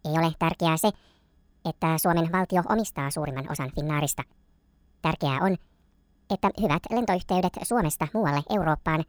ole tärkeää se, että Suomen valtio omistaa suurimman osan Finnaarista. Tärkeää on, että hyvät lentoyhteydet Suomesta muualle Eurooppaan